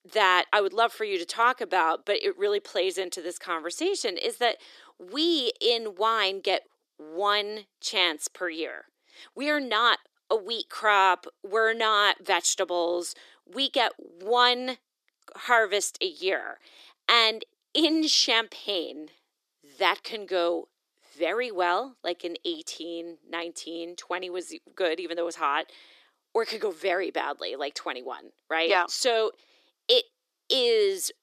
that i would love for you to talk about but it really plays into this conversation is that we in wine get one chance per year we are not a wheat crop we're not vegetables we get one harvest a year and in champagne that can go very well, like in 18, 19, 20 was good, even though it was hot, or it could go very badly, like 21, right? Yeah. So it is